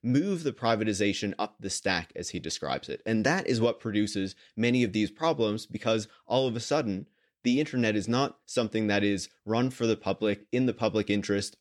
move the privatization up the stack as he describes it and that is what produces many of these problems because all of a sudden the internet is not something that is run for the public in the public interest